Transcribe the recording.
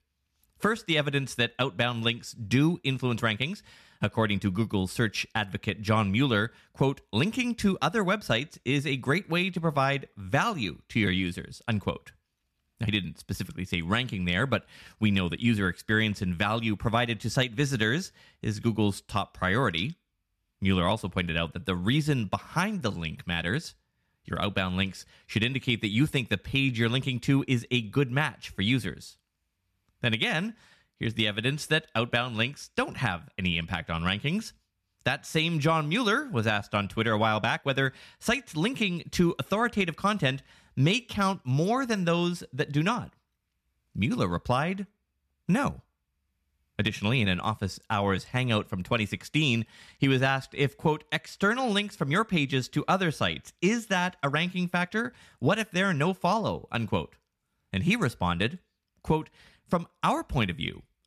First, the evidence that outbound links do influence rankings. According to Google search advocate John Mueller, quote, linking to other websites is a great way to provide value to your users, unquote. Now, he didn't specifically say ranking there, but we know that user experience and value provided to site visitors is Google's top priority. Mueller also pointed out that the reason behind the link matters. Your outbound links should indicate that you think the page you're linking to is a good match for users. Then again, here's the evidence that outbound links don't have any impact on rankings. That same John Mueller was asked on Twitter a while back whether sites linking to authoritative content may count more than those that do not. Mueller replied, no. Additionally, in an Office Hours Hangout from 2016, he was asked if, quote, external links from your pages to other sites, is that a ranking factor? What if there are no follow, unquote? And he responded, quote, from our point of view